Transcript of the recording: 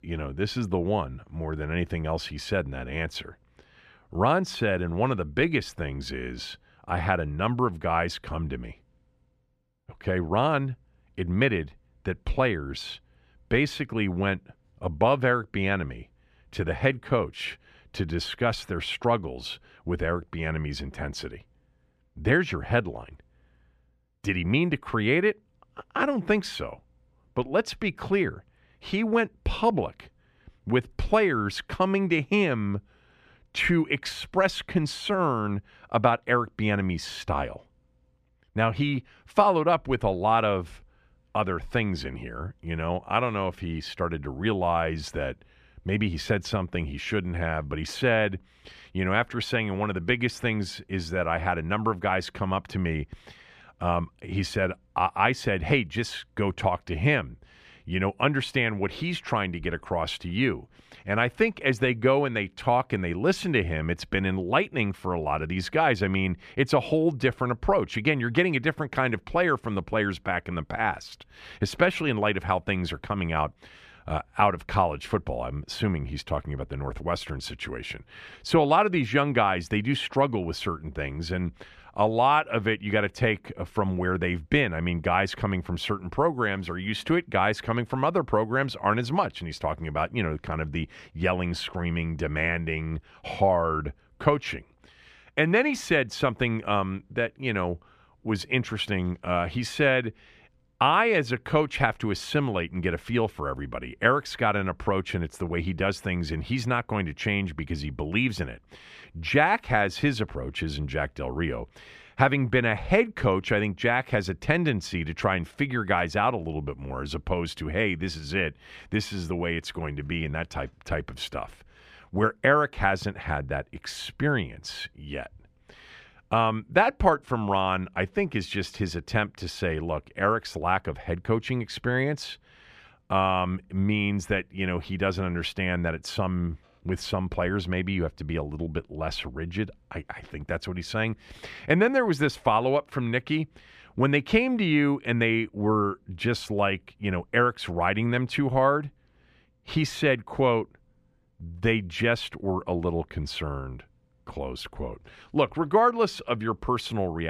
you know, this is the one more than anything else he said in that answer. Ron said and one of the biggest things is I had a number of guys come to me. Okay, Ron admitted that players basically went above Eric Bienemy to the head coach to discuss their struggles with Eric Bienemy's intensity. There's your headline. Did he mean to create it? I don't think so but let's be clear he went public with players coming to him to express concern about eric beamemy's style now he followed up with a lot of other things in here you know i don't know if he started to realize that maybe he said something he shouldn't have but he said you know after saying one of the biggest things is that i had a number of guys come up to me um, he said, I said, hey, just go talk to him. You know, understand what he's trying to get across to you. And I think as they go and they talk and they listen to him, it's been enlightening for a lot of these guys. I mean, it's a whole different approach. Again, you're getting a different kind of player from the players back in the past, especially in light of how things are coming out. Uh, out of college football. I'm assuming he's talking about the Northwestern situation. So, a lot of these young guys, they do struggle with certain things. And a lot of it, you got to take from where they've been. I mean, guys coming from certain programs are used to it, guys coming from other programs aren't as much. And he's talking about, you know, kind of the yelling, screaming, demanding, hard coaching. And then he said something um, that, you know, was interesting. Uh, he said, I as a coach have to assimilate and get a feel for everybody. Eric's got an approach and it's the way he does things and he's not going to change because he believes in it. Jack has his approaches in Jack Del Rio. Having been a head coach, I think Jack has a tendency to try and figure guys out a little bit more as opposed to hey, this is it. This is the way it's going to be and that type type of stuff. Where Eric hasn't had that experience yet. Um, that part from ron i think is just his attempt to say look eric's lack of head coaching experience um, means that you know he doesn't understand that at some with some players maybe you have to be a little bit less rigid I, I think that's what he's saying and then there was this follow-up from nikki when they came to you and they were just like you know eric's riding them too hard he said quote they just were a little concerned Close quote. Look, regardless of your personal